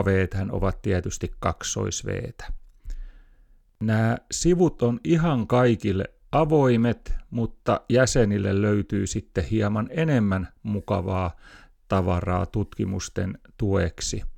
hän ovat tietysti kaksoisveetä. Nämä sivut on ihan kaikille avoimet, mutta jäsenille löytyy sitten hieman enemmän mukavaa tavaraa tutkimusten tueksi.